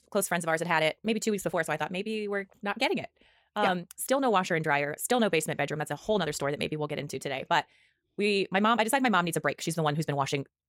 close friends of ours had had it maybe two weeks before. So I thought maybe we're not getting it um yeah. still no washer and dryer still no basement bedroom that's a whole nother story that maybe we'll get into today but we my mom i decide my mom needs a break she's the one who's been washing